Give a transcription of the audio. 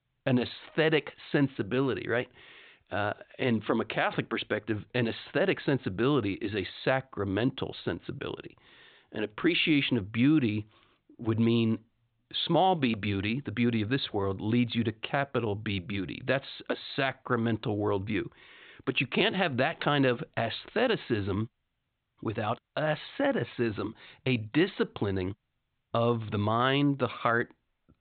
an aesthetic sensibility, right? Uh, and from a Catholic perspective, an aesthetic sensibility is a sacramental sensibility. An appreciation of beauty would mean. Small b beauty, the beauty of this world, leads you to capital b beauty. That's a sacramental worldview, but you can't have that kind of aestheticism without asceticism, a disciplining of the mind, the heart,